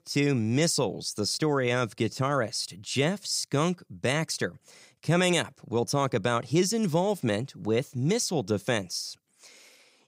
to missiles the story of guitarist jeff skunk baxter coming up we'll talk about his involvement with missile defense